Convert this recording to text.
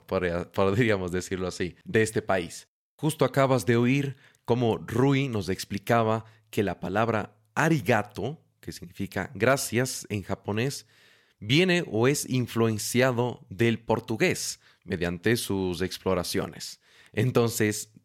podríamos decirlo así, de este país. Justo acabas de oír como Rui nos explicaba que la palabra arigato, que significa gracias en japonés, viene o es influenciado del portugués mediante sus exploraciones. Entonces,